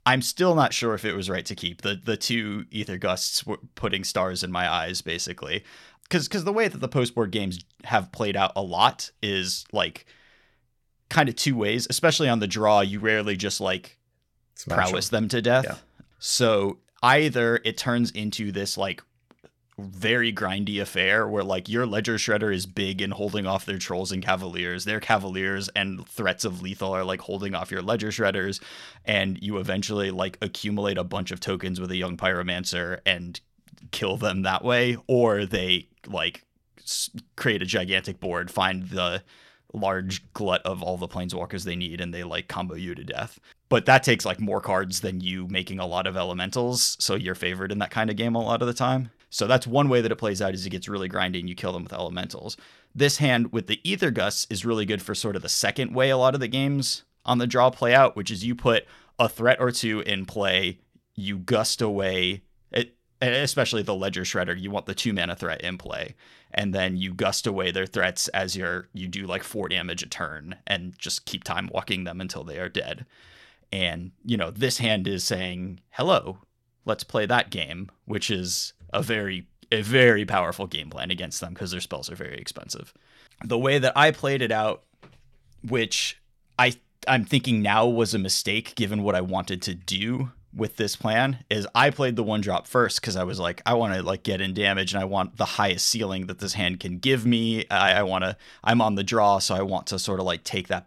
I'm still not sure if it was right to keep the, the two ether gusts were putting stars in my eyes basically, because because the way that the post board games have played out a lot is like kind of two ways. Especially on the draw, you rarely just like it's prowess natural. them to death. Yeah. So either it turns into this like very grindy affair where like your ledger shredder is big and holding off their trolls and cavaliers their cavaliers and threats of lethal are like holding off your ledger shredders and you eventually like accumulate a bunch of tokens with a young pyromancer and kill them that way or they like create a gigantic board find the large glut of all the planeswalkers they need and they like combo you to death. But that takes like more cards than you making a lot of elementals, so you're favored in that kind of game a lot of the time. So that's one way that it plays out is it gets really grindy and you kill them with elementals. This hand with the ether gusts is really good for sort of the second way a lot of the games on the draw play out, which is you put a threat or two in play, you gust away it especially the ledger shredder you want the two mana threat in play and then you gust away their threats as you're, you do like four damage a turn and just keep time walking them until they are dead and you know this hand is saying hello let's play that game which is a very a very powerful game plan against them because their spells are very expensive the way that i played it out which i i'm thinking now was a mistake given what i wanted to do with this plan is I played the one drop first because I was like, I want to like get in damage and I want the highest ceiling that this hand can give me. I, I wanna I'm on the draw, so I want to sort of like take that